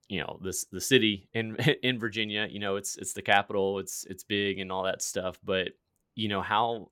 you know this the city in in Virginia. You know, it's it's the capital. It's it's big and all that stuff. But you know how.